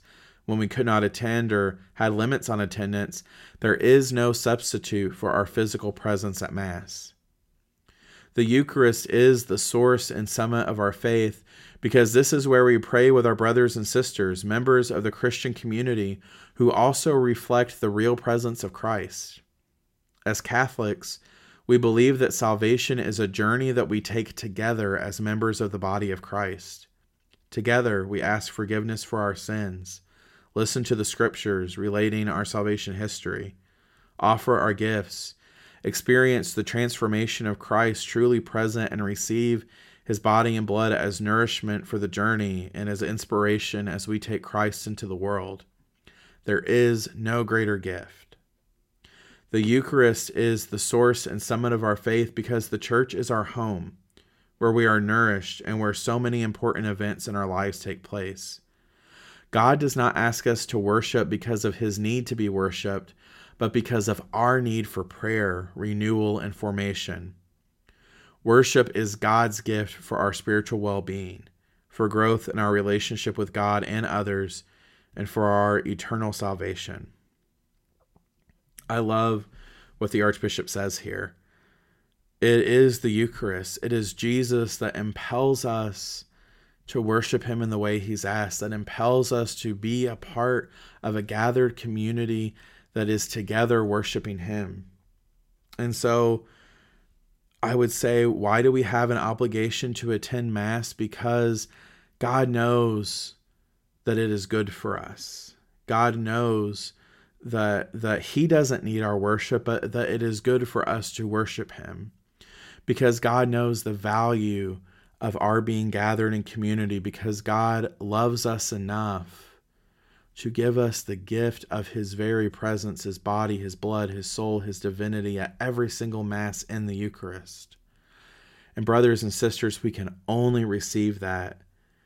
when we could not attend or had limits on attendance, there is no substitute for our physical presence at Mass. The Eucharist is the source and summit of our faith because this is where we pray with our brothers and sisters, members of the Christian community who also reflect the real presence of Christ. As Catholics, we believe that salvation is a journey that we take together as members of the body of Christ. Together, we ask forgiveness for our sins, listen to the scriptures relating our salvation history, offer our gifts, experience the transformation of Christ truly present, and receive his body and blood as nourishment for the journey and as inspiration as we take Christ into the world. There is no greater gift. The Eucharist is the source and summit of our faith because the church is our home, where we are nourished, and where so many important events in our lives take place. God does not ask us to worship because of his need to be worshiped, but because of our need for prayer, renewal, and formation. Worship is God's gift for our spiritual well being, for growth in our relationship with God and others, and for our eternal salvation. I love what the Archbishop says here. It is the Eucharist. It is Jesus that impels us to worship Him in the way He's asked, that impels us to be a part of a gathered community that is together worshiping Him. And so I would say, why do we have an obligation to attend Mass? Because God knows that it is good for us. God knows that that he doesn't need our worship but that it is good for us to worship him because god knows the value of our being gathered in community because god loves us enough to give us the gift of his very presence his body his blood his soul his divinity at every single mass in the eucharist and brothers and sisters we can only receive that